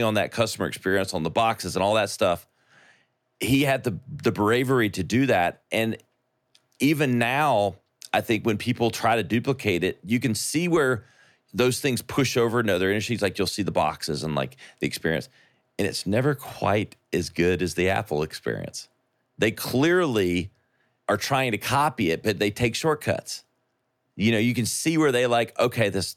on that customer experience on the boxes and all that stuff. He had the, the bravery to do that. And even now, I think when people try to duplicate it, you can see where those things push over another industry. It's like, you'll see the boxes and like the experience and it's never quite as good as the Apple experience. They clearly are trying to copy it, but they take shortcuts. You know, you can see where they like, okay, this